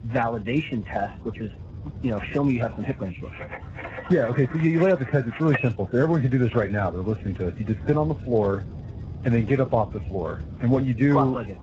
validation test which is you know show me you have some hip range motion yeah. Okay. So you, you lay out the test. It's really simple. So everyone can do this right now. They're listening to us. You just sit on the floor and then get up off the floor. And what you do cross legged.